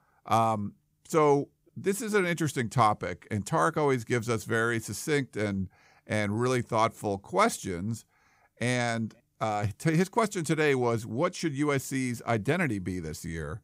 Um So this is an interesting topic, and Tark always gives us very succinct and and really thoughtful questions and uh, t- his question today was what should usc's identity be this year